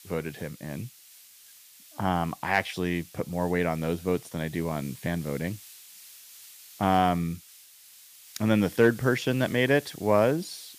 voted him in um i actually put more weight on those votes than i do on fan voting um and then the third person that made it was